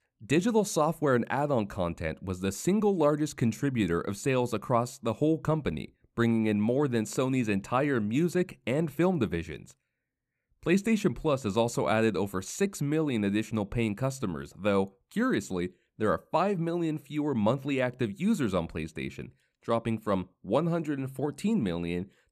digital software and add on content was the single largest contributor of sales across the whole company, bringing in more than Sony's entire music and film divisions. PlayStation Plus has also added over 6 million additional paying customers, though, curiously, there are 5 million fewer monthly active users on PlayStation, dropping from 114 million